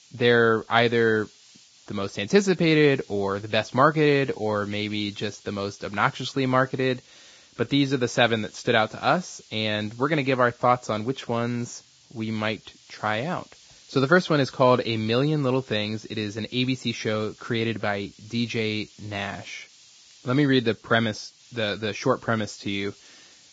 they're either the most anticipated or the best marketed or maybe just the most obnoxiously marketed but these are the seven that stood out to us and we're going to give our thoughts on which ones we might try out so the first one is called a million little things it is an abc show created by dj nash let me read the premise the, the short premise to you